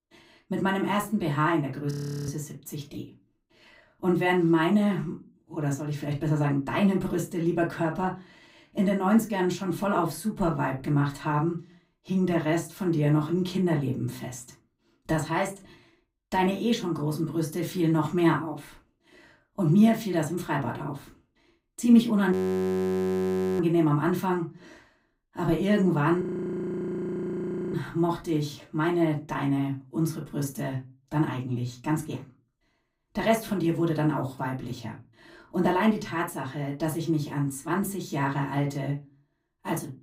Mit meinem ersten BH in der Größe 70D. Und während meine, oder soll ich vielleicht besser sagen, deine Brüste, lieber Körper, in den 90ern schon voll auf Super Vibe gemacht haben, hing der Rest von dir noch im Kinderleben fest. Das heißt, deine eh schon großen Brüste fielen noch mehr auf. Und mir fiel das im Freibad auf. Ziemlich unangenehm am Anfang aber irgendwann mochte ich meine deine unsere Brüste dann eigentlich ganz gern. Der Rest von dir wurde dann auch weiblicher. Und allein die Tatsache, dass ich mich an 20 Jahre alte, also